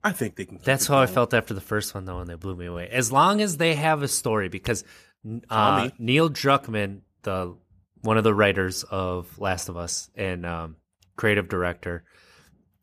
I, I think they can. Keep That's how it I felt after the first one, though, when they blew me away. As long as they have a story, because uh, Neil Druckmann, the one of the writers of Last of Us and um, creative director,